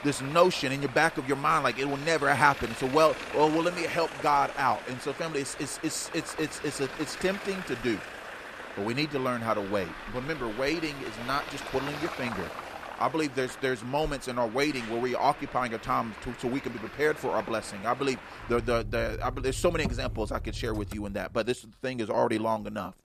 this notion in your back of your mind like it will never happen and so well well well let me help God out and so family it's it's it's it's it's it's, a, it's tempting to do, but we need to learn how to wait. Remember, waiting is not just twiddling your finger. I believe there's there's moments in our waiting where we're occupying our time to, so we can be prepared for our blessing. I believe the the, the I be, there's so many examples I could share with you in that, but this thing is already long enough.